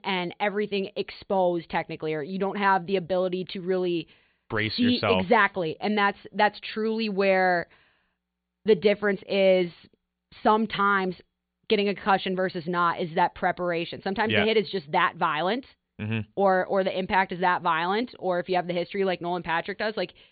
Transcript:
and everything exposed technically, or you don't have the ability to really brace yourself. Exactly. And that's that's truly where the difference is sometimes getting a concussion versus not is that preparation. Sometimes yeah. the hit is just that violent mm-hmm. or or the impact is that violent. Or if you have the history like Nolan Patrick does, like